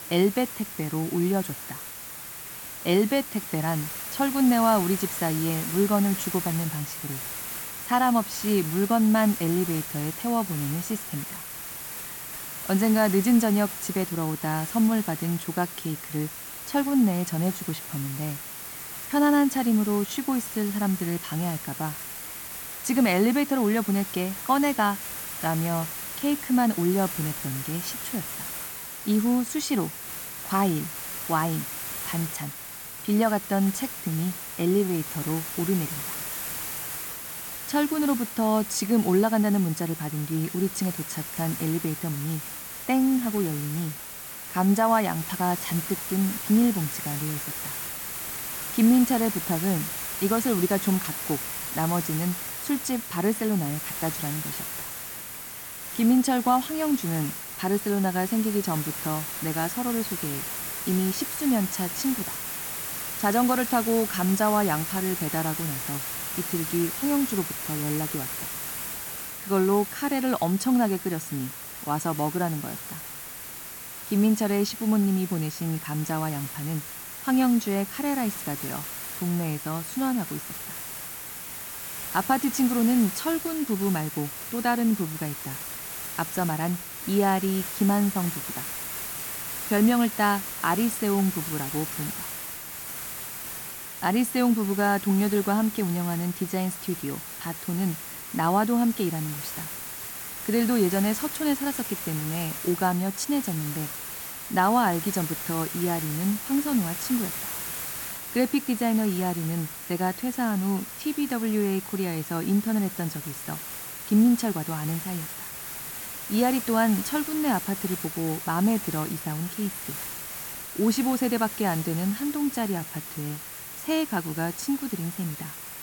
엘베 택배로 올려줬다. 엘베 택배란 철군네와 우리 집 사이에 물건을 주고받는 방식으로 사람 없이 물건만 엘리베이터에 태워 보내는 시스템이다. 언젠가 늦은 저녁 집에 돌아오다 선물받은 조각 케이크를 철분 내에 전해주고 싶었는데, 편안한 차림으로 쉬고 있을 사람들을 방해할까봐, 지금 엘리베이터로 올려보낼게, 꺼내가! 라며 케이크만 올려보냈던 게 시초였다. 이후 수시로 과일, 와인, 반찬, 빌려갔던 책 등이 엘리베이터로 오르내린다. 철군으로부터 지금 올라간다는 문자를 받은 뒤 우리 층에 도착한 엘리베이터 문이 땡! 하고 열리니 감자와 양파가 잔뜩 든 비닐봉지가 놓여 있었다. 김민철의 부탁은 이것을 우리가 좀 갖고 나머지는 술집 바르셀로나에 갖다 주라는 것이었다. 김민철과 황영준은 바르셀로나가 생기기 전부터 내가 서로를 소개해 이미 십수년 차 친구다. 자전거를 타고 감자와 양파를 배달하고 나서 이틀 뒤 황영주로부터 연락이 왔다. 그걸로 카레를 엄청나게 끓였으니 와서 먹으라는 거였다. 김민철의 시부모님이 보내신 감자와 양파는 황영주의 카레라이스가 되어 동네에서 순환하고 있었다. 아파트 친구로는 철군 부부 말고 또 다른 부부가 있다. 앞서 말한 이아리 김한성 부부다. 별명을 따 아리세옹 부부라고 부른다. 아리세옹 부부가 동료들과 함께 운영하는 디자인 스튜디오, 바토는 나와도 함께 일하는 곳이다. 그들도 예전에 서촌에 살았었기 때문에 오가며 친해졌는데, 나와 알기 전부터 이아리는 황선호와 친구였다. 그래픽 디자이너 이아리는 내가 퇴사한 후 t b w a 코리아에서 인턴을 했던 적이 있어, 김민철과도 아는 사이였다. 이아리 또한 철군 내 아파트를 보고 마음에 들어 이사온 케이스. 55세대밖에 안 되는 한동짜리 아파트에 세 가구가 친구들인 셈이다.